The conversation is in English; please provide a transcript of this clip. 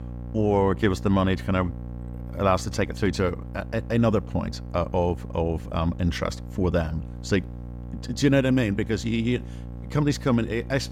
Or give us the money to kind of allow us to take it through to a, a, another point uh, of of um, interest for them. So, do, do you know what I mean? Because you, you companies come in,